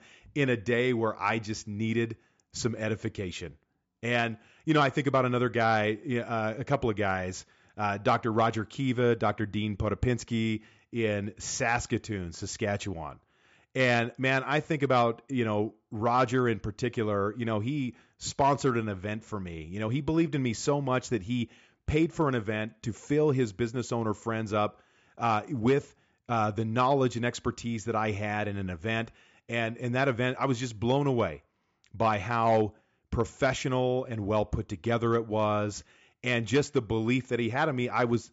in a day where I just needed some edification. And, you know, I think about another guy, uh, a couple of guys, uh, Dr. Roger Kiva, Dr. Dean Potapinski in Saskatoon, Saskatchewan and man i think about you know roger in particular you know he sponsored an event for me you know he believed in me so much that he paid for an event to fill his business owner friends up uh, with uh, the knowledge and expertise that i had in an event and in that event i was just blown away by how professional and well put together it was and just the belief that he had in me i was